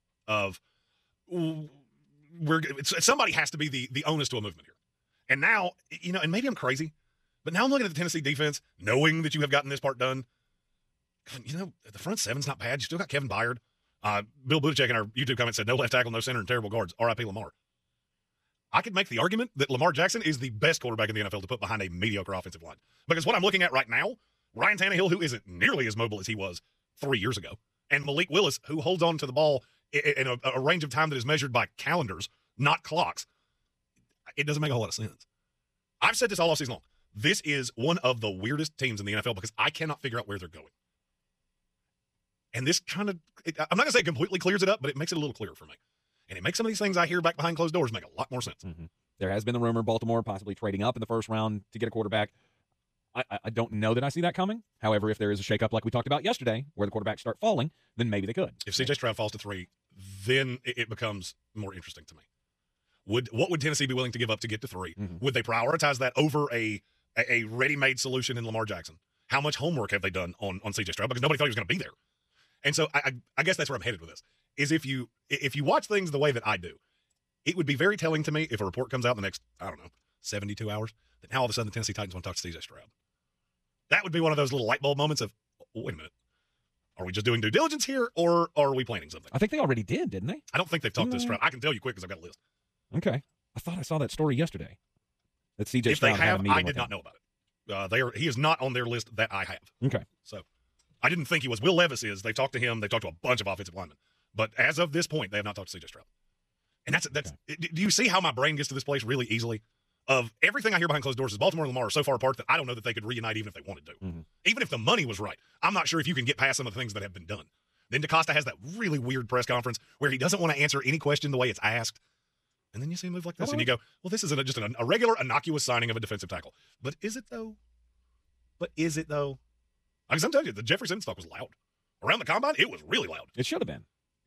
Of. We're. It's, it's somebody has to be the the onus to a movement here, and now you know. And maybe I'm crazy, but now I'm looking at the Tennessee defense, knowing that you have gotten this part done. God, you know, at the front seven's not bad. You still got Kevin Byard. Uh, Bill Budacek in our YouTube comments said, no left tackle, no center, and terrible guards. RIP Lamar. I could make the argument that Lamar Jackson is the best quarterback in the NFL to put behind a mediocre offensive line. Because what I'm looking at right now, Ryan Tannehill, who isn't nearly as mobile as he was three years ago, and Malik Willis, who holds on to the ball in a, a range of time that is measured by calendars, not clocks it doesn't make a whole lot of sense i've said this all off season long this is one of the weirdest teams in the nfl because i cannot figure out where they're going and this kind of i'm not going to say it completely clears it up but it makes it a little clearer for me and it makes some of these things i hear back behind closed doors make a lot more sense mm-hmm. there has been the rumor baltimore possibly trading up in the first round to get a quarterback I, I don't know that I see that coming. However, if there is a shakeup like we talked about yesterday, where the quarterbacks start falling, then maybe they could. If CJ Stroud falls to three, then it becomes more interesting to me. Would what would Tennessee be willing to give up to get to three? Mm-hmm. Would they prioritize that over a a, a ready made solution in Lamar Jackson? How much homework have they done on on CJ Stroud? Because nobody thought he was going to be there. And so I, I I guess that's where I'm headed with this. Is if you if you watch things the way that I do, it would be very telling to me if a report comes out in the next, I don't know, seventy two hours that now all of a sudden the Tennessee Titans want to talk to CJ Stroud. That would be one of those little light bulb moments of oh, wait a minute. Are we just doing due diligence here, or are we planning something? I think they already did, didn't they? I don't think they've talked didn't to Stroud. I, have... I can tell you quick because I've got a list. Okay. I thought I saw that story yesterday that CJ If Stroud they have, had a meeting. I did with him. not know about it. Uh They are—he is not on their list that I have. Okay. So I didn't think he was. Will Levis is—they've talked to him. They've talked to a bunch of offensive linemen, but as of this point, they have not talked to CJ Stroud. And that's, that's. Okay. It, do you see how my brain gets to this place really easily? Of everything I hear behind closed doors is Baltimore and Lamar are so far apart that I don't know that they could reunite even if they wanted to. Mm-hmm. Even if the money was right, I'm not sure if you can get past some of the things that have been done. Then DaCosta has that really weird press conference where he doesn't want to answer any question the way it's asked. And then you see a move like this what? and you go, well, this is an, a, just an, a regular, innocuous signing of a defensive tackle. But is it, though? But is it, though? Because I'm telling you, the Jeffrey Simmons talk was loud. Around the combine, it was really loud. It should have been.